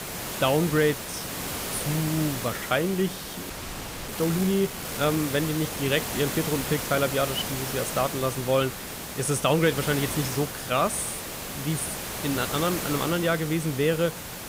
Downgrade zu wahrscheinlich Joe Looney, ähm, wenn die nicht direkt ihren Viertrunden-Pick Teil dieses Jahr starten lassen wollen. Ist das Downgrade wahrscheinlich jetzt nicht so krass, wie es in einem anderen, einem anderen Jahr gewesen wäre.